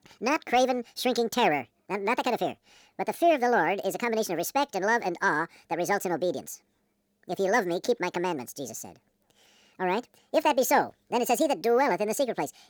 Not craven, shrinking terror, not that kind of fear, but the fear of the Lord is a combination of respect and love and awe that results in obedience. If ye love me, keep my commandments, Jesus said. All right, if that be so, then it says, He that dwelleth in the secret place.